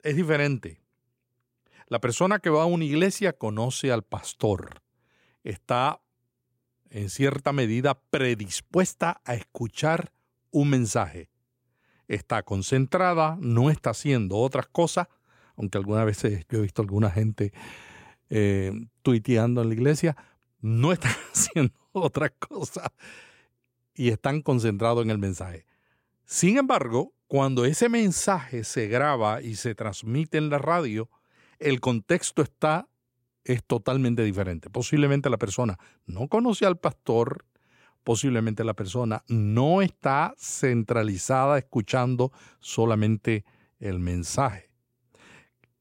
Es diferente. La persona que va a una iglesia conoce al pastor. Está en cierta medida predispuesta a escuchar un mensaje. Está concentrada, no está haciendo otras cosas, aunque algunas veces yo he visto alguna gente eh, tuiteando en la iglesia. No está haciendo otras cosas y están concentrados en el mensaje. Sin embargo, cuando ese mensaje se graba y se transmite en la radio, el contexto está es totalmente diferente. Posiblemente la persona no conoce al pastor, posiblemente la persona no está centralizada escuchando solamente el mensaje.